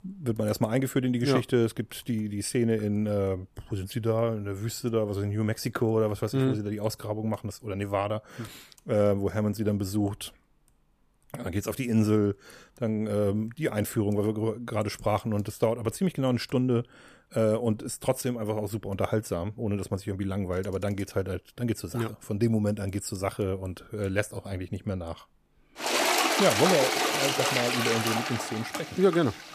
wird man erstmal eingeführt in die Geschichte. Ja. Es gibt die, die Szene in wo äh, sind sie da in der Wüste da was also in New Mexico oder was weiß ich mhm. wo sie da die Ausgrabung machen das, oder Nevada mhm. äh, wo Hermann sie dann besucht. Dann ja. es auf die Insel dann ähm, die Einführung weil wir gerade sprachen und das dauert aber ziemlich genau eine Stunde äh, und ist trotzdem einfach auch super unterhaltsam ohne dass man sich irgendwie langweilt. Aber dann geht's halt dann geht's zur Sache. Ja. Von dem Moment an geht's zur Sache und äh, lässt auch eigentlich nicht mehr nach. Ja wollen wir einfach mal über unsere Lieblingsszenen sprechen. Ja gerne.